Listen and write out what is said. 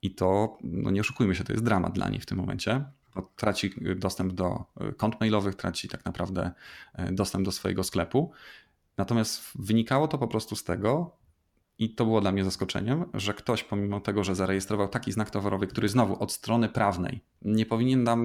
I to, no nie oszukujmy się, to jest dramat dla niej w tym momencie. Traci dostęp do kont mailowych, traci tak naprawdę dostęp do swojego sklepu. Natomiast wynikało to po prostu z tego, i to było dla mnie zaskoczeniem, że ktoś, pomimo tego, że zarejestrował taki znak towarowy, który znowu, od strony prawnej, nie powinien nam,